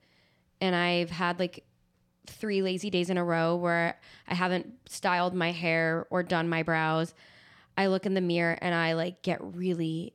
and I've had like three lazy days in a row where I haven't styled my hair or done my brows, I look in the mirror and I like get really